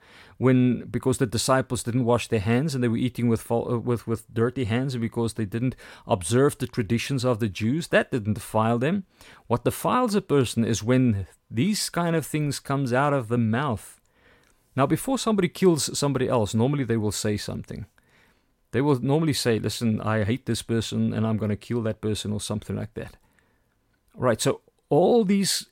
when because the disciples didn't wash their hands and they were eating with with with dirty hands and because they didn't observe the traditions of the jews that didn't defile them what defiles a person is when these kind of things comes out of the mouth now before somebody kills somebody else normally they will say something they will normally say listen i hate this person and i'm going to kill that person or something like that all right so all these